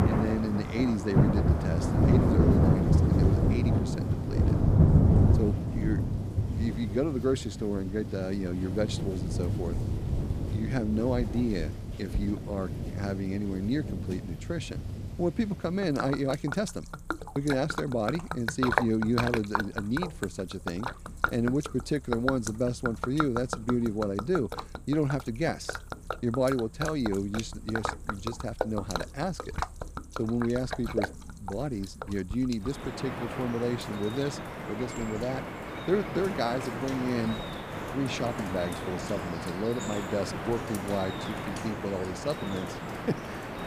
And then in the 80s they redid the test. the 80s, or early 90s, and it was 80 percent depleted. So you, if you go to the grocery store and get uh, you know your vegetables and so forth, you have no idea if you are having anywhere near complete nutrition. When people come in, I, you know, I can test them. We can ask their body and see if you you have a, a need for such a thing, and in which particular one's the best one for you. That's the beauty of what I do. You don't have to guess. Your body will tell you. You just you just have to know how to ask it. So when we ask people's bodies, you know, do you need this particular formulation with this or this one with that? There, are guys that bring in three shopping bags full of supplements and load up my desk four feet wide, two feet deep with all these supplements.